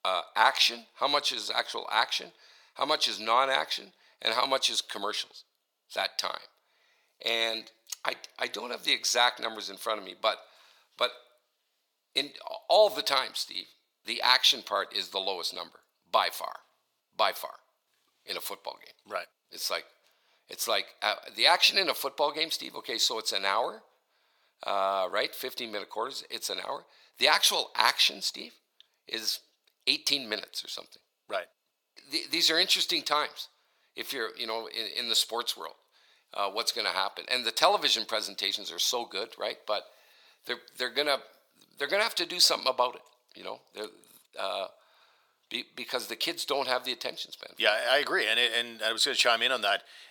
uh, action. How much is actual action? How much is non-action? And how much is commercials? That time, and I I don't have the exact numbers in front of me, but but in all the time, Steve the action part is the lowest number by far by far in a football game right it's like it's like uh, the action in a football game steve okay so it's an hour uh, right 15 minute quarters it's an hour the actual action steve is 18 minutes or something right the, these are interesting times if you're you know in, in the sports world uh, what's going to happen and the television presentations are so good right but they're, they're gonna they're gonna have to do something about it you know, uh, be, because the kids don't have the attention span. Yeah, them. I agree, and it, and I was gonna chime in on that.